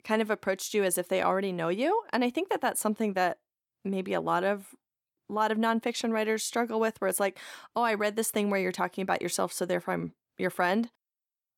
kind of approached you as if they already know you and i think that that's something that maybe a lot of a lot of nonfiction writers struggle with where it's like oh i read this thing where you're talking about yourself so therefore i'm your friend